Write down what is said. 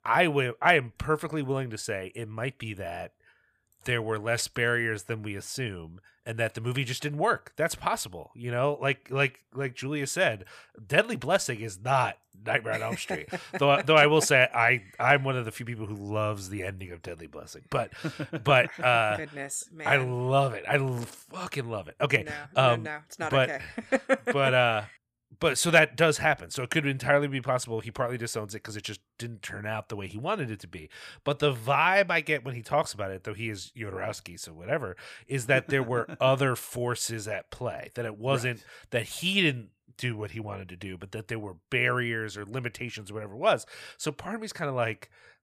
I, w- I am perfectly willing to say it might be that there were less barriers than we assume, and that the movie just didn't work. That's possible, you know. Like, like, like Julia said, "Deadly Blessing" is not Nightmare on Elm Street. though, though, I will say I am one of the few people who loves the ending of Deadly Blessing. But, but, uh, Goodness, man. I love it. I l- fucking love it. Okay, no, um, no, no it's not but, okay. but. Uh, But so that does happen. So it could entirely be possible. He partly disowns it because it just didn't turn out the way he wanted it to be. But the vibe I get when he talks about it, though he is Yodorowsky, so whatever, is that there were other forces at play, that it wasn't that he didn't do what he wanted to do, but that there were barriers or limitations or whatever it was. So part of me is kind of like,